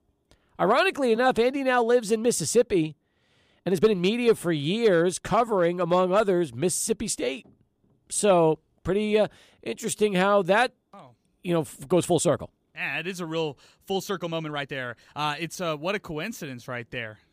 ironically enough, Andy now lives in Mississippi, and has been in media for years, covering among others Mississippi State. So pretty uh, interesting how that oh. you know f- goes full circle. Yeah, it is a real full circle moment right there. Uh, it's uh, what a coincidence right there,